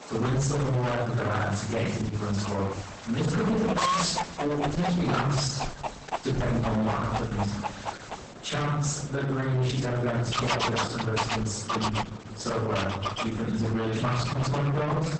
to win silverware for Villa and to get into the England squad. And this could be the best or potentially last, depending on what happens. Chance that Grealish is ever going to get with Aston Villa to win, win silverware? Do you think there's a Grealish masterclass on the cards?